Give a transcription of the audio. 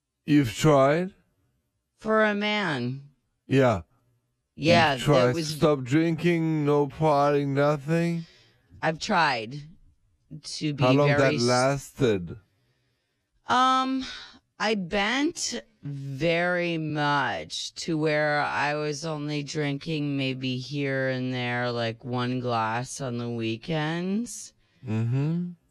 You've tried? For a man. Yeah. You've yeah. Tried to was... stop drinking, no potting, nothing? I've tried to be How long very... that lasted? Um, I bent very much to where I was only drinking maybe here and there, like one glass on the weekends.